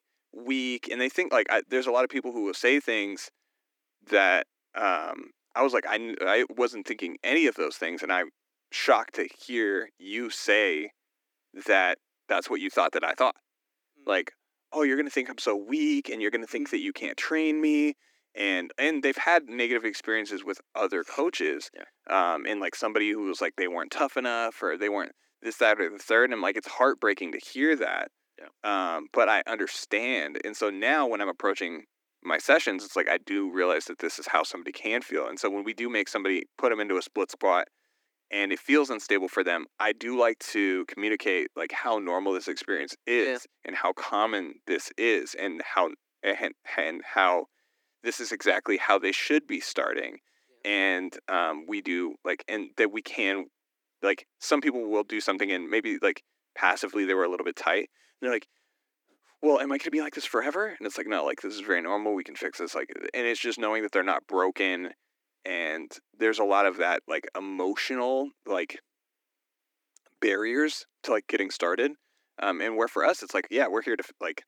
weak? And they think like I, there's a lot of people who will say things that,, um, I was like, I I wasn't thinking any of those things, and I'm shocked to hear you say that that's what you thought that I thought. Mm-hmm. Like, oh, you're gonna think I'm so weak and you're gonna think that you can't train me. And, and they've had negative experiences with other coaches. Yeah. Um, and like somebody who was like, they weren't tough enough or they weren't this, that, or the third. And I'm like, it's heartbreaking to hear that. Yeah. Um. But I understand. And so now when I'm approaching my sessions, it's like, I do realize that this is how somebody can feel. And so when we do make somebody put them into a split spot and it feels unstable for them, I do like to communicate like how normal this experience is yeah. and how common this is and how, and, and how this is exactly how they should be starting yeah. and um, we do like and that we can like some people will do something and maybe like passively they were a little bit tight and they're like well am i going to be like this forever and it's like no like this is very normal we can fix this like and it's just knowing that they're not broken and there's a lot of that like emotional like barriers to like getting started um and where for us it's like yeah we're here to like